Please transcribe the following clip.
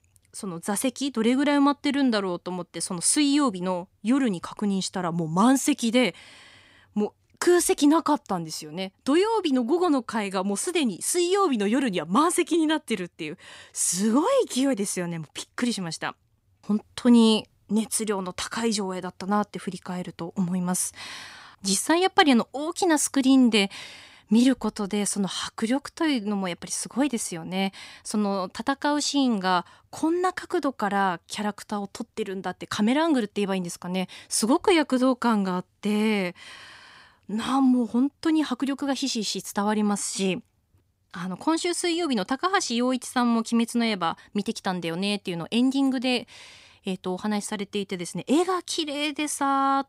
,その座席どれぐらい埋まってるんだろうと思ってその水曜日の夜に確認したらもう満席で。空席なかったんですよね土曜日の午後の回がもうすでに水曜日の夜には満席になってるっていうすごい勢いですよねもうびっくりしました本当に熱量の高い上映だったなって振り返ると思います実際やっぱりあの大きなスクリーンで見ることでその迫力というのもやっぱりすごいですよねその戦うシーンがこんな角度からキャラクターを撮ってるんだってカメラアングルって言えばいいんですかねすごく躍動感があってなもう本当に迫力がひしひし伝わりますしあの今週水曜日の高橋陽一さんも「鬼滅の刃」見てきたんだよねっていうのをエンディングでえとお話しされていてですね絵が綺麗でさー